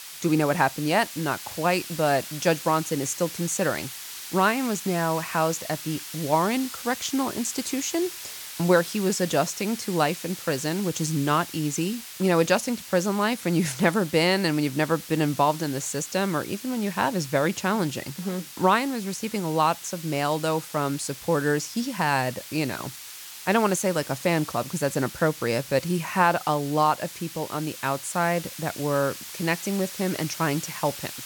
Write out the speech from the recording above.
Do we know what happened yet? Not quite, but Judge Bronson is still considering. Ryan was now housed at the Warren Correctional Institution, where he was adjusting to life in prison, which is not easy. You know, adjusting to prison life when you've never been and when you've never been involved in the system, or even when you have, is very challenging. Mm-hmm. Ryan was receiving lots of mail, though, from supporters. He had, you know, I don't want to say like a fan club because that's inappropriate, but he had a lot of people on the outside that were connecting with him and trying to help him.